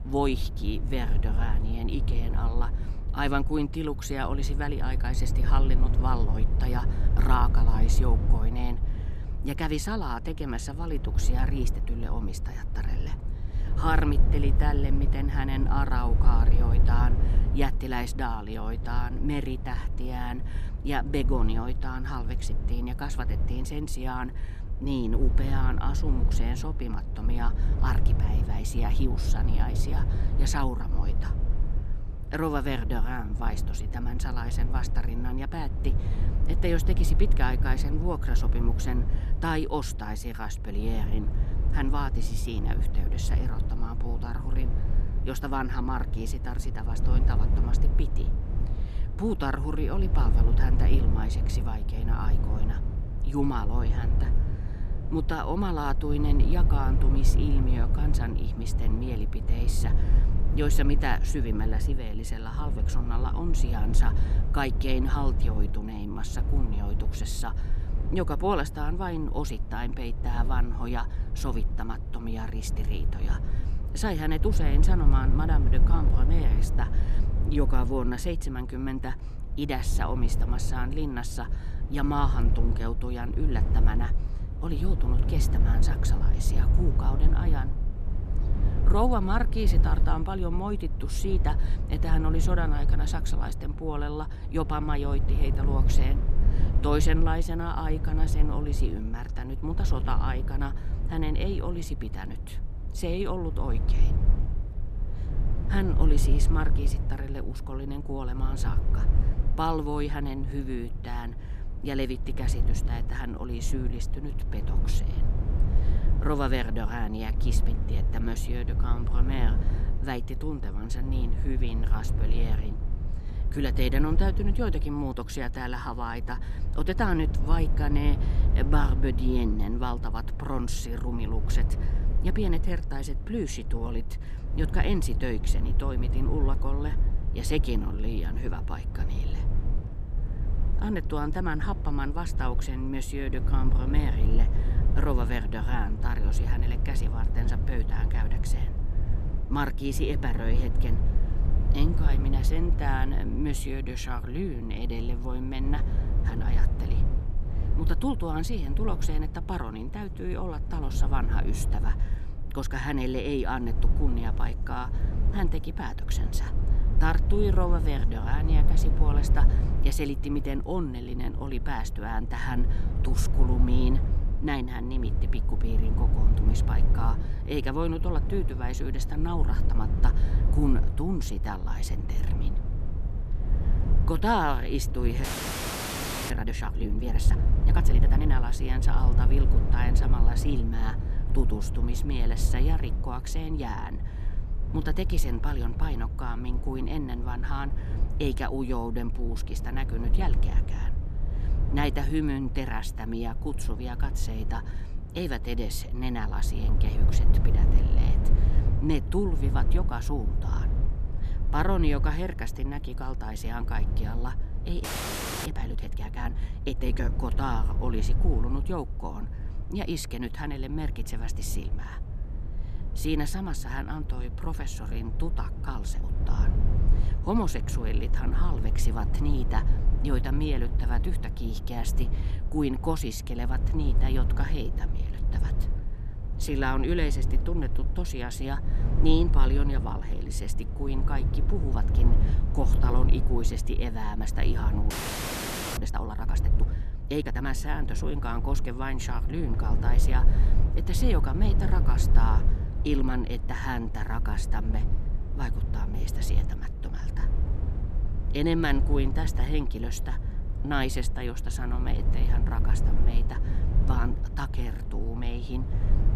voihki Verderäänien ikeen alla, aivan kuin tiluksia olisi väliaikaisesti hallinnut valloittaja raakalaisjoukkoineen, ja kävi salaa tekemässä valituksia riistetylle omistajattarelle harmitteli tälle, miten hänen araukaarioitaan, jättiläisdaalioitaan, meritähtiään ja begonioitaan halveksittiin ja kasvatettiin sen sijaan niin upeaan asumukseen sopimattomia arkipäiväisiä hiussaniaisia ja sauramoita. Rova Verderin vaistosi tämän salaisen vastarinnan ja päätti, että jos tekisi pitkäaikaisen vuokrasopimuksen tai ostaisi raspelierin, hän vaatisi siinä yhteydessä erottamaan puutarhurin, josta vanha markiisi sitä vastoin tavattomasti piti. Puutarhuri oli palvellut häntä ilmaiseksi vaikeina aikoina. Jumaloi häntä. Mutta omalaatuinen jakaantumisilmiö kansan ihmisten mielipiteissä joissa mitä syvimmällä siveellisellä halveksunnalla on sijaansa kaikkein haltioituneimmassa kunnioituksessa, joka puolestaan vain osittain peittää vanhoja, sovittamattomia ristiriitoja. Sai hänet usein sanomaan Madame de Cambromerestä, joka vuonna 70 idässä omistamassaan linnassa ja maahantunkeutujan yllättämänä oli joutunut kestämään saksalaisia kuukauden ajan. Rouva Markiisitarta on paljon moitittu siitä, että hän oli sodan aikana saksalaisten puolella, jopa majoitti heitä luokseen. Toisenlaisena aikana sen olisi ymmärtänyt, mutta sota-aikana hänen ei olisi pitänyt. Se ei ollut oikein. Hän oli siis Markiisittarelle uskollinen kuolemaan saakka. Palvoi hänen hyvyyttään ja levitti käsitystä, että hän oli syyllistynyt petokseen. Rova Verderääniä kismitti, että Monsieur de Cambromère väitti tuntevansa niin hyvin Raspellierin. Kyllä teidän on täytynyt joitakin muutoksia täällä havaita. Otetaan nyt vaikka ne Barbediennen valtavat pronssirumilukset ja pienet hertaiset plyysituolit, jotka ensi toimitin ullakolle, ja sekin on liian hyvä paikka niille. Annettuaan tämän happaman vastauksen Monsieur de Cambromerille, Rova Verderen tarjosi hänelle käsivartensa pöytään käydäkseen. Markiisi epäröi hetken. En kai minä sentään Monsieur de Charlün edelle voi mennä, hän ajatteli. Mutta tultuaan siihen tulokseen, että baronin täytyi olla talossa vanha ystävä, koska hänelle ei annettu kunniapaikkaa, hän teki päätöksensä tarttui Rova käsi käsipuolesta ja selitti, miten onnellinen oli päästyään tähän tuskulumiin. Näin hän nimitti pikkupiirin kokoontumispaikkaa, eikä voinut olla tyytyväisyydestä naurahtamatta, kun tunsi tällaisen termin. Kotar istui herra de Charlyn vieressä ja katseli tätä nenälasiensa alta vilkuttaen samalla silmää tutustumismielessä ja rikkoakseen jään mutta teki sen paljon painokkaammin kuin ennen vanhaan, eikä ujouden puuskista näkynyt jälkeäkään. Näitä hymyn terästämiä kutsuvia katseita eivät edes nenälasien kehykset pidätelleet. Ne tulvivat joka suuntaan. Paroni, joka herkästi näki kaltaisiaan kaikkialla, ei epäillyt hetkeäkään, etteikö kotaa olisi kuulunut joukkoon ja iskenyt hänelle merkitsevästi silmää. Siinä samassa hän antoi professorin tuta kalseuttaan. Homoseksuellithan halveksivat niitä, joita miellyttävät yhtä kiihkeästi kuin kosiskelevat niitä, jotka heitä miellyttävät. Sillä on yleisesti tunnettu tosiasia niin paljon ja valheellisesti kuin kaikki puhuvatkin kohtalon ikuisesti eväämästä ihanuudesta olla rakastettu. Eikä tämä sääntö suinkaan koske vain Charlyyn kaltaisia, että se joka meitä rakastaa, Ilman, että häntä rakastamme, vaikuttaa meistä sietämättömältä. Enemmän kuin tästä henkilöstä, naisesta, josta sanomme, ettei hän rakasta meitä, vaan takertuu meihin.